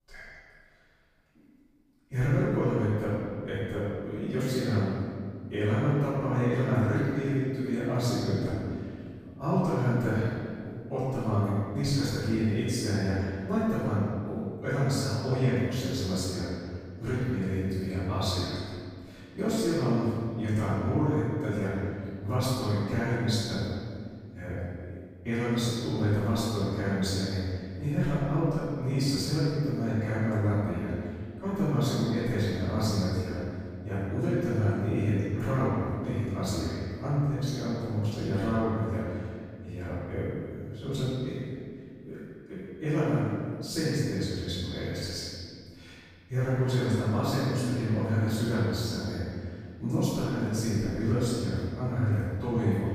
Herra, me rukoilemme, että, että jos siinä on elämäntapaa ja elämän rytmiin liittyviä asioita, auta häntä ottamaan niskasta kiinni itseään ja laittamaan elämässään ojennukseen sellaisia rytmiin liittyviä asioita. Jos siellä on jotain murhetta ja vastoin käymistä, elämässä tulleita vastoin käymisiä, niin, niin Herra auta niissä selvittämään ja käymään läpi ja kantamaan sinun eteen sinne asiat ja, ja löytämään niihin rauhan, niihin asioihin. Anteeksi antamuksen ja rauhan ja, ja semmoisen elämän seesteisyyden sinun edessäsi. Herra, kun siellä sitä masennustakin on hänen sydämessään, niin nosta hänet siitä ylös ja anna hänelle toivo,